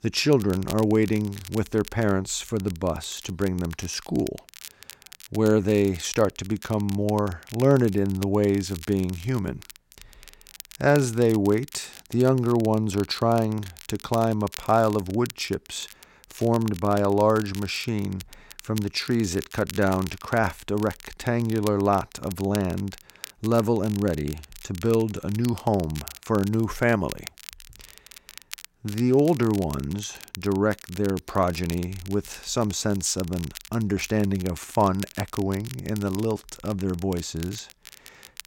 the children are waiting with their parents for the bus to bring them to school, where they start to become more learned in the ways of being human. As they wait, the younger ones are trying to climb a pile of wood chips formed by a large machine from the trees it cut down to craft a rectangular lot of land level and ready to build a new home for a new family the older ones direct their progeny with some sense of an understanding of fun echoing in the lilt of their voices